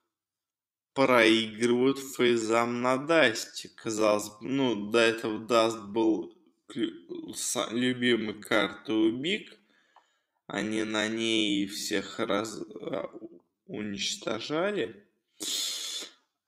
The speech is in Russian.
проигрывает фейзам на Дасте. Казалось бы, ну, до этого Даст был любимой картой у Биг, они на ней всех раз... уничтожали.